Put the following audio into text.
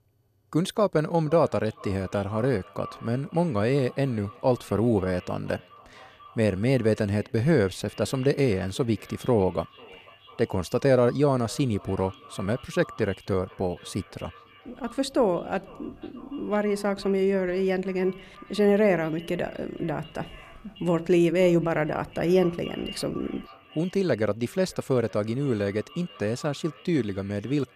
Kunskapen om datarättigheter har ökat, men många är ännu alltför ovetande. Mer medvetenhet behövs eftersom det är en så viktig fråga. Det konstaterar Jana Sinipuro, som är projektdirektör på Citra. Att förstå att varje sak som jag gör egentligen genererar mycket data. Vårt liv är ju bara data egentligen. Liksom. Hon tillägger att de flesta företag i nuläget inte är särskilt tydliga med